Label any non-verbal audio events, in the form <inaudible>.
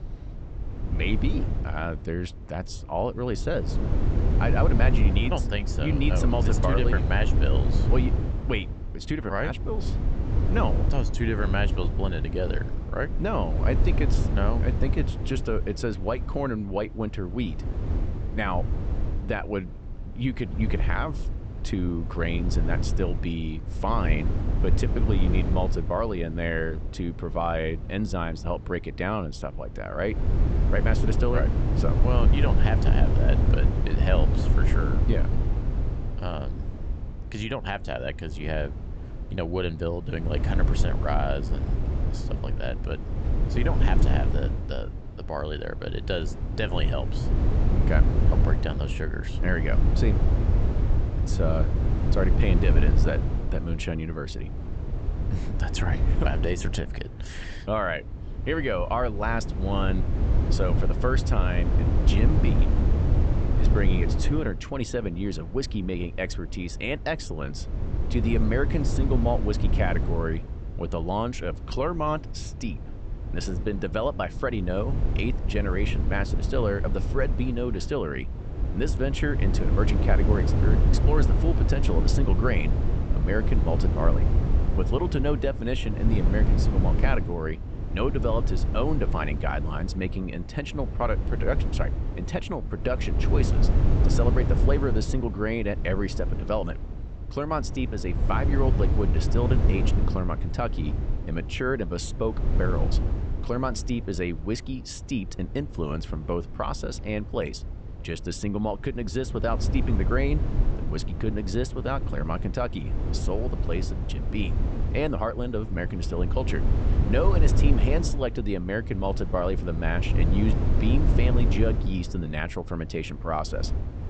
Maybe. Uh there's that's all it really says. I, I would imagine you need I don't think so you need no. some multiple no. Two barley? different mash bills. Well you wait, it's two different right? mash bills? no I thought it was two different mash bills blended together right no i think it's no i think it's just a it says white corn and white winter wheat now that would you could you could have two grains and that still be fine but typically you need malted barley in there to provide enzymes to help break it down and stuff like that right right master distiller right so well you don't have to have that but it helps for sure yeah um because you don't have to have that because you have you know woodenville doing like 100% rise and stuff like that but so you don't have to have the the, the barley there but it does definitely helps okay help break down those sugars there we go see it's uh it's already paying dividends that, that moonshine university <laughs> that's right 5 day certificate <laughs> all right here we go our last one so for the first time jim beam is bringing its 227 years of whiskey making expertise and excellence to the American single malt whiskey category, with the launch of Clermont Steep, and this has been developed by Freddie Noe, eighth generation master distiller of the Fred B No Distillery. And this venture into an emerging category explores the full potential of a single grain American malted barley. With little to no definition in the American single malt category, Noe developed his own defining guidelines, making intentional product production sorry intentional production choices to celebrate the flavor of this single grain at every step of development. Claremont Steep is a five-year-old liquid distilled and aged in Claremont, Kentucky, and matured in bespoke barrels. Claremont Steep is a whiskey steeped in influence from both process and place. Just as single malt couldn't exist without steeping the grain, the whiskey couldn't exist without Claremont, Kentucky, the soul, the place of Jim Beam, and the heartland of American distilling culture. No and his team hand-selected the American malted barley for the mash and used Beam family jug yeast in the natural fermentation process.